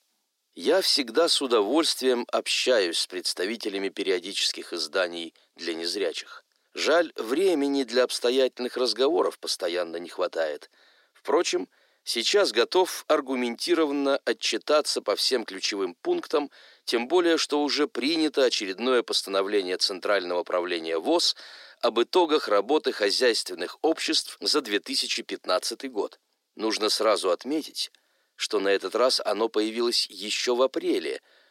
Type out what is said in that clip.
Я всегда с удовольствием общаюсь с представителями периодических изданий для незрячих. Жаль, времени для обстоятельных разговоров постоянно не хватает. Впрочем, сейчас готов аргументированно отчитаться по всем ключевым пунктам, тем более, что уже принято очередное постановление Центрального правления ВОЗ об итогах работы хозяйственных обществ за 2015 год. Нужно сразу отметить, что на этот раз оно появилось еще в апреле,